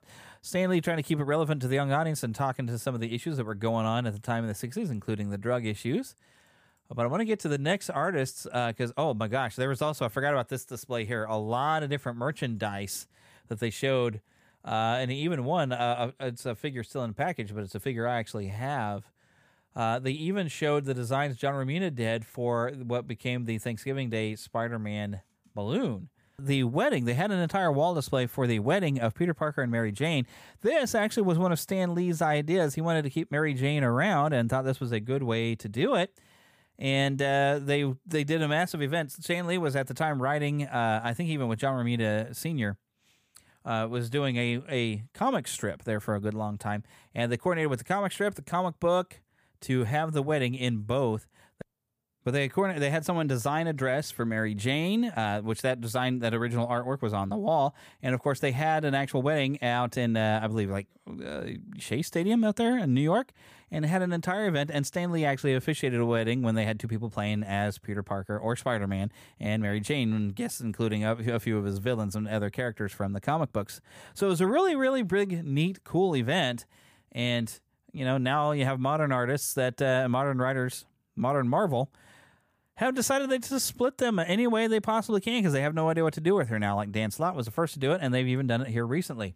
Stanley trying to keep it relevant to the young audience and talking to some of the issues that were going on at the time in the sixties, including the drug issues. But I want to get to the next artists because, uh, oh my gosh, there was also I forgot about this display here. A lot of different merchandise that they showed, uh, and even one—it's uh, a figure still in package, but it's a figure I actually have. Uh, they even showed the designs John Romita did for what became the Thanksgiving Day Spider-Man balloon. The wedding they had an entire wall display for the wedding of Peter Parker and Mary Jane. This actually was one of Stan Lee's ideas. He wanted to keep Mary Jane around and thought this was a good way to do it. And uh, they they did a massive event. Stan Lee was at the time writing. Uh, I think even with John Romita Sr. Uh, was doing a, a comic strip there for a good long time. And they coordinated with the comic strip, the comic book. To have the wedding in both, but they they had someone design a dress for Mary Jane, uh, which that design that original artwork was on the wall, and of course they had an actual wedding out in uh, I believe like uh, Shea Stadium out there in New York, and it had an entire event, and Stanley actually officiated a wedding when they had two people playing as Peter Parker or Spider Man and Mary Jane, and guests including a few of his villains and other characters from the comic books, so it was a really really big neat cool event, and. You know, now you have modern artists that uh, modern writers, modern Marvel, have decided they just split them in any way they possibly can because they have no idea what to do with her now. Like Dan Slott was the first to do it, and they've even done it here recently.